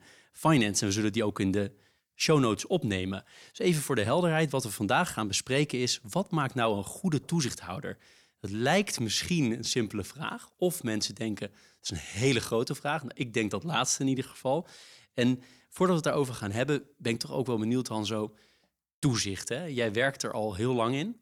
Finance. En we zullen die ook in de show notes opnemen. Dus even voor de helderheid, wat we vandaag gaan bespreken is, wat maakt nou een goede toezichthouder? Het lijkt misschien een simpele vraag. Of mensen denken het is een hele grote vraag. Nou, ik denk dat laatste in ieder geval. En voordat we het daarover gaan hebben, ben ik toch ook wel benieuwd van zo toezicht. Hè? Jij werkt er al heel lang in.